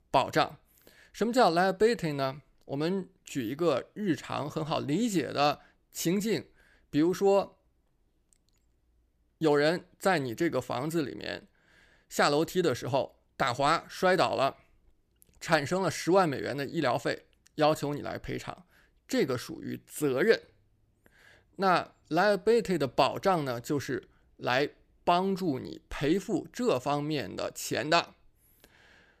保障。什么叫 liability 呢？我们举一个日常很好理解的情境，比如说。有人在你这个房子里面下楼梯的时候打滑摔倒了，产生了十万美元的医疗费，要求你来赔偿，这个属于责任。那 liability 的保障呢，就是来帮助你赔付这方面的钱的